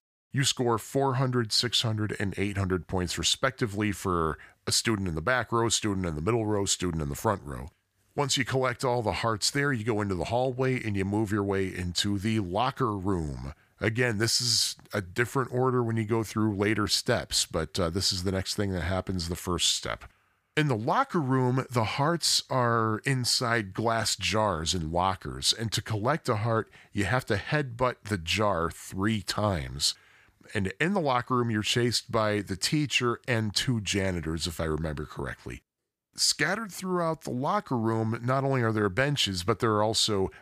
You score 400, 600, and 800 points, respectively, for. A student in the back row, student in the middle row, student in the front row. Once you collect all the hearts there, you go into the hallway and you move your way into the locker room. Again, this is a different order when you go through later steps, but uh, this is the next thing that happens the first step. In the locker room, the hearts are inside glass jars and lockers, and to collect a heart, you have to headbutt the jar three times and in the locker room you're chased by the teacher and two janitors if i remember correctly scattered throughout the locker room not only are there benches but there are also